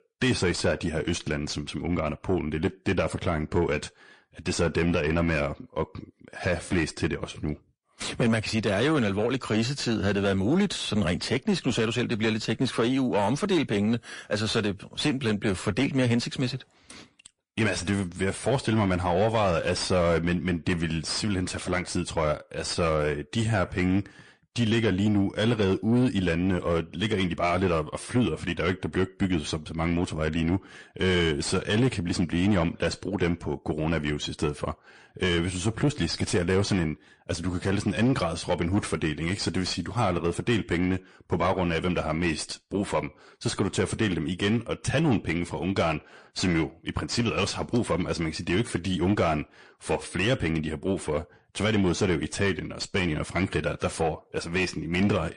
det er så især de her østlande, som Ungarn og Polen. Det er lidt det, der er på, at det så er dem, der ender med at have flest til det også nu. Men man kan sige, at der er jo en alvorlig krisetid. Havde det været muligt sådan rent teknisk, nu sagde du selv, det bliver lidt teknisk for EU at omfordele pengene, altså så det simpelthen blev fordelt mere hensigtsmæssigt? Jamen altså, det vil jeg forestille mig, man har overvejet, altså, men, men det vil simpelthen tage for lang tid, tror jeg. Altså, de her penge, de ligger lige nu allerede ude i landene og ligger egentlig bare lidt og flyder, fordi der er jo ikke der bliver ikke bygget så mange motorveje lige nu. Så alle kan ligesom blive enige om, lad os bruge dem på coronavirus i stedet for. Hvis du så pludselig skal til at lave sådan en, altså du kan kalde det sådan en grads Robin Hood-fordeling, ikke? så det vil sige, at du har allerede fordelt pengene på baggrund af, hvem der har mest brug for dem. Så skal du til at fordele dem igen og tage nogle penge fra Ungarn, som jo i princippet også har brug for dem. Altså man kan sige, at det er jo ikke fordi Ungarn får flere penge, end de har brug for, Tværtimod så er det jo Italien og Spanien og Frankrig, der, der får altså væsentligt mindre,